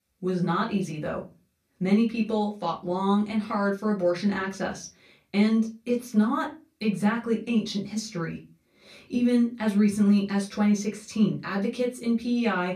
was not easy, though. Many people fought long and hard for abortion access, and it's not exactly ancient history. Even as recently as 2016, advocates in PEI